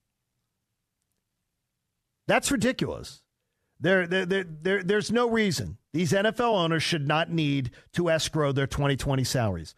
That's ridiculous. There there there's no reason these NFL owners should not need to escrow their twenty twenty salaries.